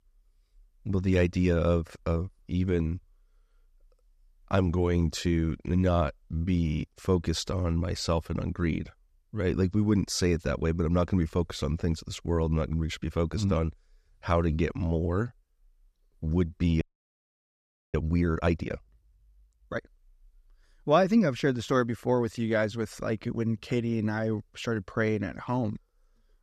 well the idea of of even i'm going to not be focused on myself and on greed right like we wouldn't say it that way but i'm not going to be focused on things of this world i'm not going to be focused mm-hmm. on how to get more would be a weird idea right well i think i've shared the story before with you guys with like when katie and i started praying at home